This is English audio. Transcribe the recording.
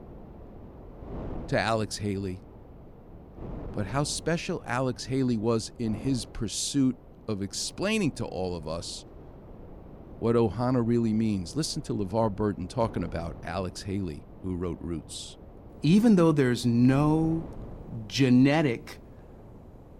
to Alex Haley, but how special Alex Haley was in his pursuit of explaining to all of us what Ohana really means. Listen to LeVar Burton talking about Alex Haley, who wrote Roots. Even though there's no genetic